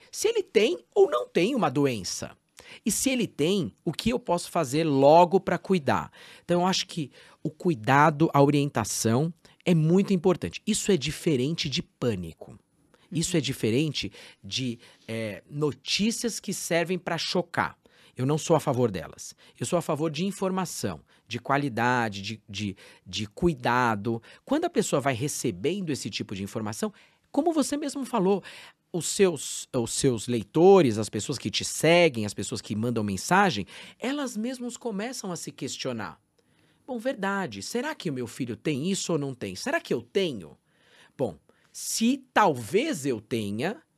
se ele tem ou não tem uma doença. E se ele tem, o que eu posso fazer logo para cuidar? Então, eu acho que o cuidado, a orientação é muito importante. Isso é diferente de pânico, isso é diferente de é, notícias que servem para chocar. Eu não sou a favor delas. Eu sou a favor de informação, de qualidade, de, de, de cuidado. Quando a pessoa vai recebendo esse tipo de informação, como você mesmo falou, os seus, os seus leitores, as pessoas que te seguem, as pessoas que mandam mensagem, elas mesmas começam a se questionar. Bom, verdade, será que o meu filho tem isso ou não tem? Será que eu tenho? Bom, se talvez eu tenha,